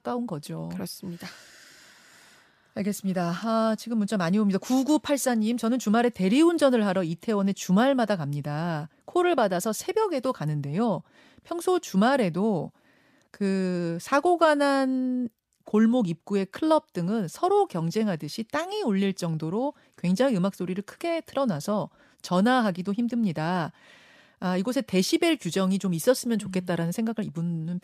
거죠. 그렇습니다. 알겠습니다. 아, 지금 문자 많이 옵니다. 9984님. 저는 주말에 대리운전을 하러 이태원에 주말마다 갑니다. 콜을 받아서 새벽에도 가는데요. 평소 주말에도 그 사고가 난 골목 입구의 클럽 등은 서로 경쟁하듯이 땅이 울릴 정도로 굉장히 음악 소리를 크게 틀어놔서 전화하기도 힘듭니다. 아, 이곳에 데시벨 규정이 좀 있었으면 좋겠다라는 생각을 이분은